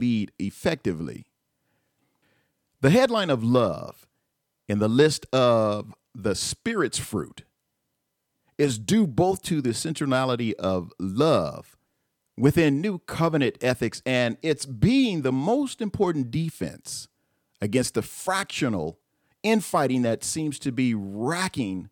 effectively. The headline of love. In the list of the Spirit's fruit is due both to the centrality of love within New Covenant ethics and its being the most important defense against the fractional infighting that seems to be racking